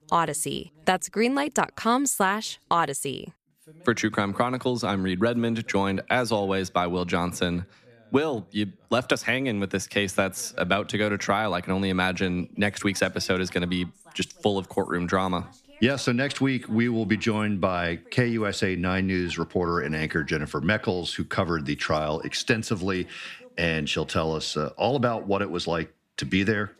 That's greenlight.com/odyssey. For True Crime Chronicles, I'm Reed Redmond, joined as always by Will Johnson. Will, you left us hanging with this case that's about to go to trial. I can only imagine next week's episode is going to be just full of courtroom drama. Yeah, so next week we will be joined by KUSA Nine News reporter and anchor Jennifer Meckles, who covered the trial extensively, and she'll tell us uh, all about what it was like to be there